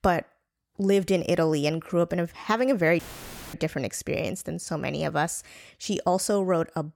but lived in italy and grew up in a, having a very different experience than so many of us she also wrote a